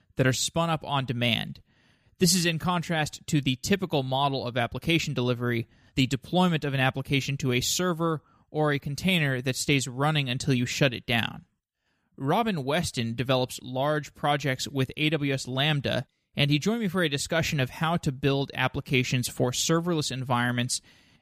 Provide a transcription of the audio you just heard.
that are spun up on demand. This is in contrast to the typical model of application delivery the deployment of an application to a server or a container that stays running until you shut it down. Robin Weston develops large projects with AWS Lambda, and he joined me for a discussion of how to build applications for serverless environments